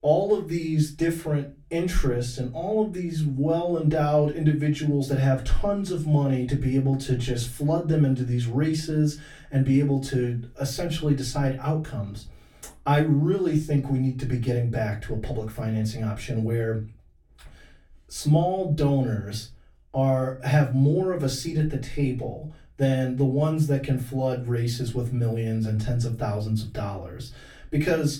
all of these different interests and in all of these well-endowed individuals that have tons of money to be able to just flood them into these races and be able to essentially decide outcomes I really think we need to be getting back to a public financing option where small donors are have more of a seat at the table than the ones that can flood races with millions and tens of thousands of dollars because